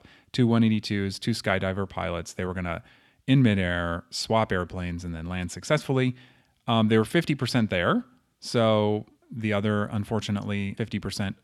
two 182s, two skydiver pilots, they were going to, in midair, swap airplanes and then land successfully. Um, they were 50% there. So, the other, unfortunately, 50%